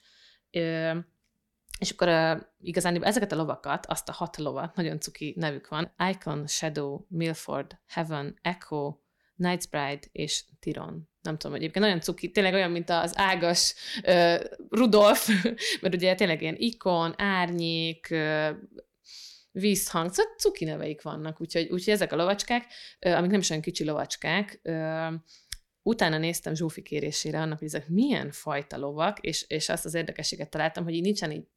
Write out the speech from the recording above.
Uh, és akkor uh, igazán ezeket a lovakat, azt a hat lovat, nagyon cuki nevük van, Icon, Shadow, Milford, Heaven, Echo, Knightsbride és Tyron nem tudom, egyébként nagyon cuki, tényleg olyan, mint az ágas euh, Rudolf, mert ugye tényleg ilyen ikon, árnyék, euh, vízhang, szóval cuki neveik vannak, úgyhogy, úgyhogy ezek a lovacskák, euh, amik nem is olyan kicsi lovacskák, euh, Utána néztem Zsófi kérésére annak, hogy ezek milyen fajta lovak, és, és azt az érdekességet találtam, hogy így nincsen egy